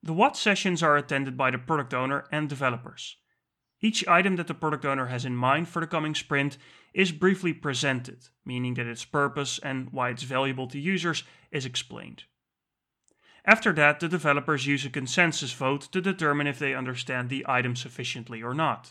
The what sessions are attended by the product owner and developers. Each item that the product owner has in mind for the coming sprint is briefly presented, meaning that its purpose and why it's valuable to users is explained. After that, the developers use a consensus vote to determine if they understand the item sufficiently or not.